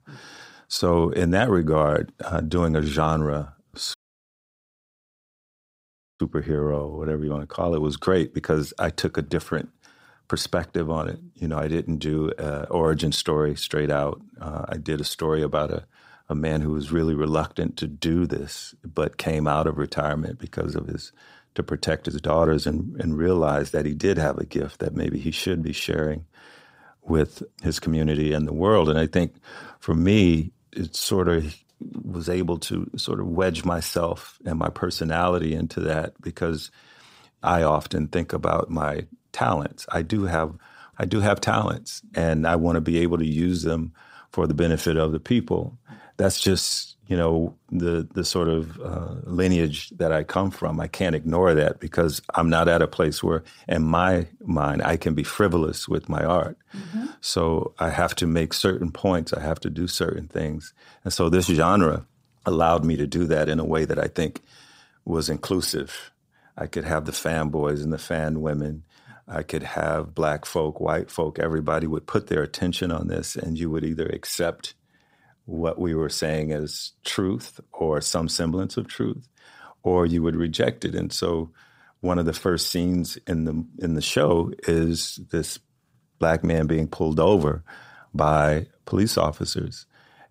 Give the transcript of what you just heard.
so in that regard uh, doing a genre superhero whatever you want to call it was great because i took a different perspective on it. You know, I didn't do a origin story straight out. Uh, I did a story about a a man who was really reluctant to do this but came out of retirement because of his to protect his daughters and and realized that he did have a gift that maybe he should be sharing with his community and the world. And I think for me it sort of was able to sort of wedge myself and my personality into that because I often think about my Talents. I do have, I do have talents, and I want to be able to use them for the benefit of the people. That's just, you know, the the sort of uh, lineage that I come from. I can't ignore that because I'm not at a place where, in my mind, I can be frivolous with my art. Mm-hmm. So I have to make certain points. I have to do certain things, and so this genre allowed me to do that in a way that I think was inclusive. I could have the fanboys and the fan women I could have black folk, white folk, everybody would put their attention on this, and you would either accept what we were saying as truth or some semblance of truth, or you would reject it. And so, one of the first scenes in the, in the show is this black man being pulled over by police officers